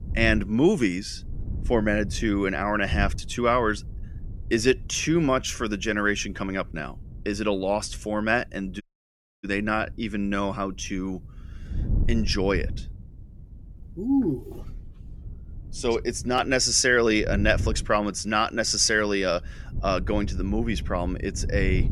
and movies? formatted to an hour and a half to 2 hours is it too much for the generation coming up now is it a lost format and do they not even know how to enjoy it ooh so it's not necessarily a netflix problem it's not necessarily a, a going to the movies problem it's a